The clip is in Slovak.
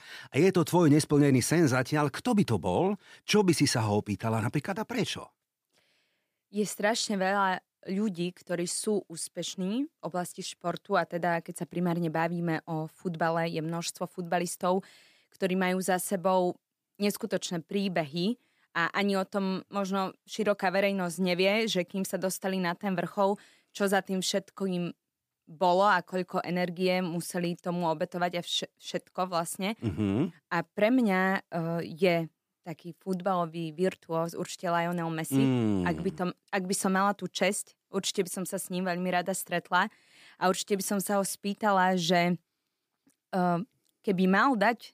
a je to tvoj nesplnený sen zatiaľ, kto by to bol, čo by si sa ho opýtala napríklad a prečo? Je strašne veľa ľudí, ktorí sú úspešní v oblasti športu a teda keď sa primárne bavíme o futbale, je množstvo futbalistov, ktorí majú za sebou neskutočné príbehy a ani o tom možno široká verejnosť nevie, že kým sa dostali na ten vrchol, čo za tým všetkým bolo a koľko energie museli tomu obetovať a všetko vlastne. Uh-huh. A pre mňa uh, je taký futbalový virtuóz určite Lionel Messi. Mm. Ak, by tom, ak by som mala tú česť, určite by som sa s ním veľmi rada stretla a určite by som sa ho spýtala, že uh, keby mal dať